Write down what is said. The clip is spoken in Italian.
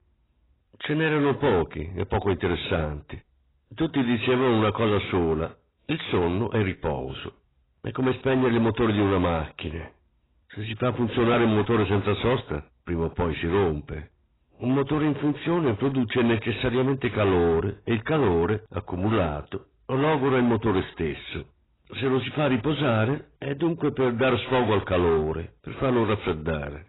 Ce n'erano pochi e poco interessanti. Tutti dicevano una cosa sola: il sonno è riposo. È come spegnere il motore di una macchina. Se si fa funzionare un motore senza sosta, prima o poi si rompe. Un motore in funzione produce necessariamente calore e il calore, accumulato, logora il motore stesso. Se lo si fa riposare, è dunque per dar sfogo al calore, per farlo raffreddare.